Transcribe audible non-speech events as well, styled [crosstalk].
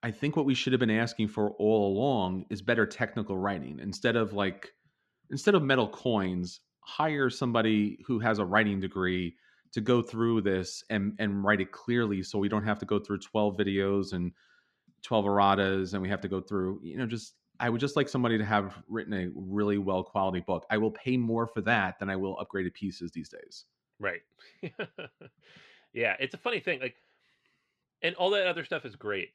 i think what we should have been asking for all along is better technical writing instead of like instead of metal coins hire somebody who has a writing degree to go through this and and write it clearly so we don't have to go through 12 videos and 12 erratas and we have to go through, you know, just, I would just like somebody to have written a really well quality book. I will pay more for that than I will upgrade to pieces these days. Right. [laughs] yeah. It's a funny thing. Like, and all that other stuff is great,